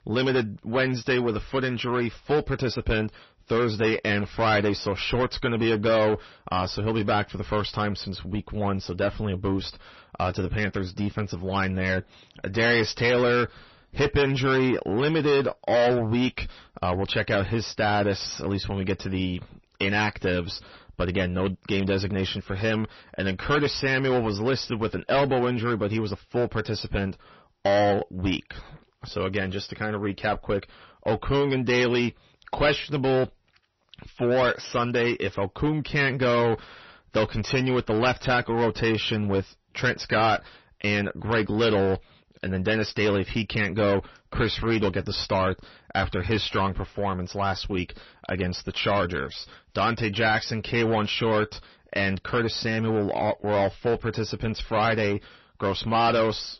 limited Wednesday with a foot injury, full participant Thursday and Friday. So Short's going to be a go. Uh, so he'll be back for the first time since week one. So definitely a boost uh, to the Panthers' defensive line there. Darius Taylor. Hip injury limited all week. Uh, we'll check out his status, at least when we get to the inactives. But again, no game designation for him. And then Curtis Samuel was listed with an elbow injury, but he was a full participant all week. So again, just to kind of recap quick Okung and Daly, questionable for Sunday. If Okung can't go, they'll continue with the left tackle rotation with Trent Scott and Greg Little. And then Dennis Daly, if he can't go, Chris Reed will get the start after his strong performance last week against the Chargers. Dante Jackson, K1 Short, and Curtis Samuel were all full participants Friday. Gross Matos,